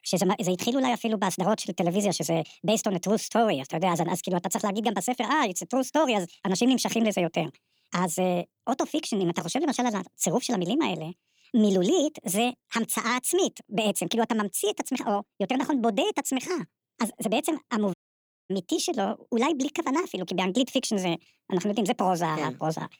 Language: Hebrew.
שזה התחיל אולי אפילו בהסדרות של טלוויזיה, שזה Based on a True Story, אתה יודע, אז, אז, אז כאילו אתה צריך להגיד גם בספר, אה, ah, it's a True Story, אז אנשים נמשכים לזה יותר. אז אוטו-פיקשן, uh, אם אתה חושב למשל על הצירוף של המילים האלה, מילולית זה המצאה עצמית בעצם, כאילו אתה ממציא את עצמך, או יותר נכון, בודה את עצמך. אז זה בעצם המובן, האמיתי שלו, אולי בלי כוונה אפילו, כי באנגלית פיקשן זה, אנחנו יודעים, זה פרוזה, yeah. פרוזה, אה,